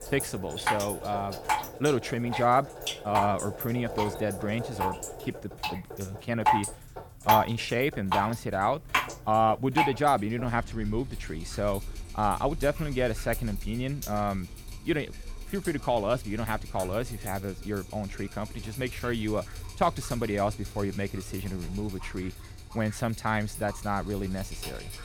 fixable. So a uh, little trimming job. Uh, or pruning of those dead branches, or keep the the, the canopy uh, in shape and balance it out, uh, would do the job, and you don't have to remove the tree. So uh, I would definitely get a second opinion. Um, you know, feel free to call us, but you don't have to call us if you have a, your own tree company. Just make sure you uh, talk to somebody else before you make a decision to remove a tree when sometimes that's not really necessary.